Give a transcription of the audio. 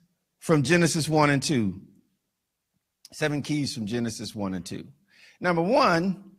from Genesis 1 and 2. Seven keys from Genesis 1 and 2. Number one,